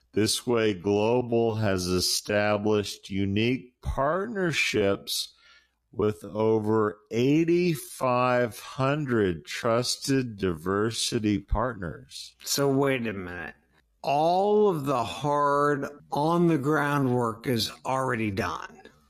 this way, Global has established unique partnerships with over 8,500 trusted diversity partners. So wait a minute. All of the hard on the ground work is already done.